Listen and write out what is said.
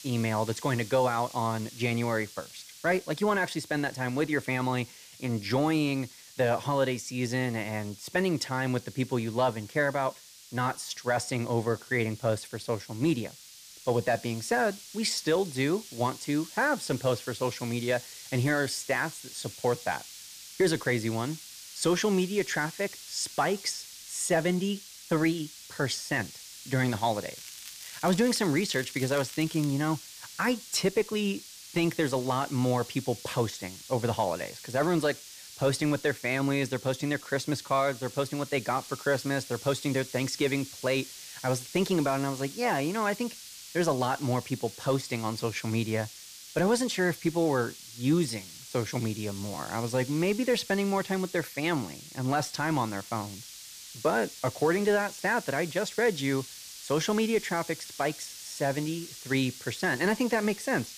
email that's going to go out on January 1st, right? Like you want to actually spend that time with your family, enjoying the holiday season and spending time with the people you love and care about, not stressing over creating posts for social media. But with that being said, we still do want to have some posts for social media. And here are stats that support that. Here's a crazy one Social media traffic spikes 73% during the holidays. I was doing some research because I was thinking, you know, I typically think there's a lot more people posting over the holidays because everyone's like posting with their families, they're posting their Christmas cards, they're posting what they got for Christmas, they're posting their Thanksgiving plate. I was thinking about it and I was like, yeah, you know, I think. There's a lot more people posting on social media, but I wasn't sure if people were using social media more. I was like, maybe they're spending more time with their family and less time on their phones. But according to that stat that I just read you, social media traffic spikes 73%. And I think that makes sense.